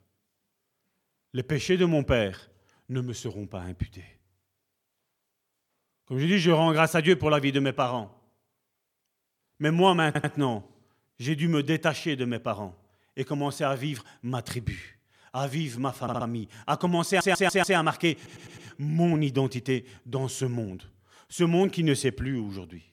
les péchés de mon père ne me seront pas imputés. Comme je dis, je rends grâce à Dieu pour la vie de mes parents. Mais moi, maintenant, j'ai dû me détacher de mes parents et commencer à vivre ma tribu, à vivre ma famille, à commencer à marquer mon identité dans ce monde. Ce monde qui ne sait plus aujourd'hui